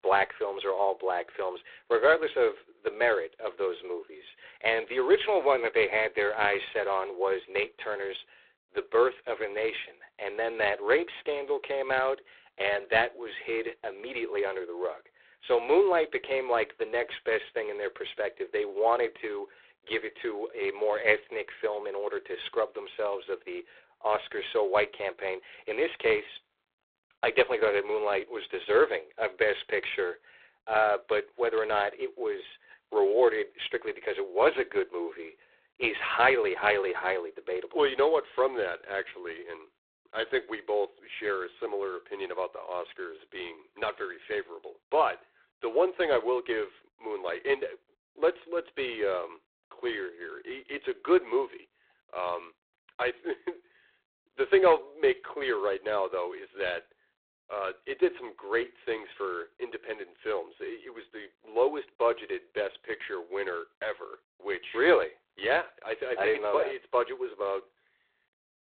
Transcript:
black films or all black films, regardless of the merit of those movies. And the original one that they had their eyes set on was Nate Turner's The Birth of a Nation. And then that rape scandal came out, and that was hid immediately under the rug. So Moonlight became like the next best thing in their perspective. They wanted to give it to a more ethnic film in order to scrub themselves of the. Oscars so white campaign. In this case, I definitely thought that Moonlight was deserving of Best Picture, uh, but whether or not it was rewarded strictly because it was a good movie is highly, highly, highly debatable. Well, you know what? From that, actually, and I think we both share a similar opinion about the Oscars being not very favorable. But the one thing I will give Moonlight, and let's let's be um, clear here: it, it's a good movie. Um, I. Th- the thing i'll make clear right now though is that uh, it did some great things for independent films it, it was the lowest budgeted best picture winner ever which really yeah i th- I, I think didn't its, know bu- that. its budget was about